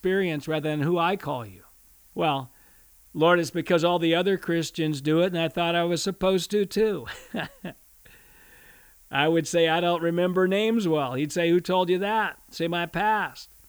rather than who I call you? Well, Lord, it's because all the other Christians do it, and I thought I was supposed to, too. I would say, I don't remember names well. He'd say, Who told you that? Say, my past.